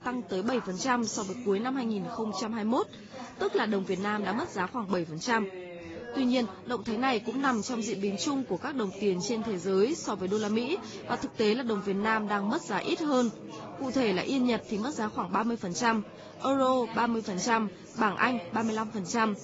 tăng tới 7% so với cuối năm 2021, tức là đồng Việt Nam đã mất giá khoảng 7%. Tuy nhiên, động thái này cũng nằm trong diễn biến chung của các đồng tiền trên thế giới so với đô la Mỹ và thực tế là đồng Việt Nam đang mất giá ít hơn. Cụ thể là Yên Nhật thì mất giá khoảng 30%, Euro 30%, Bảng Anh